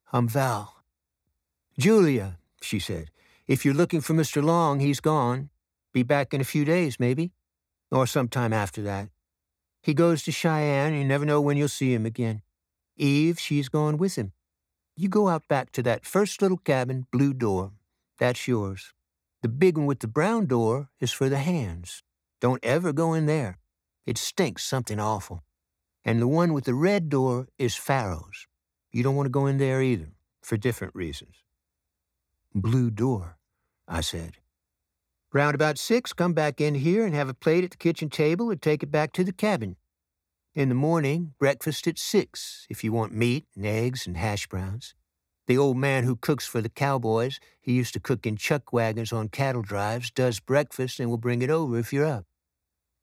I'm Val. Julia, she said, If you're looking for Mr. Long, he's gone. Be back in a few days, maybe. Or sometime after that. He goes to Cheyenne, and you never know when you'll see him again. Eve, she's going with him. You go out back to that first little cabin, blue door. That's yours. The big one with the brown door is for the hands. Don't ever go in there. It stinks something awful. And the one with the red door is Pharaoh's. You don't want to go in there either, for different reasons. Blue door, I said. Round about six, come back in here and have a plate at the kitchen table or take it back to the cabin. In the morning, breakfast at six, if you want meat and eggs and hash browns. The old man who cooks for the cowboys, he used to cook in chuck wagons on cattle drives, does breakfast and will bring it over if you're up.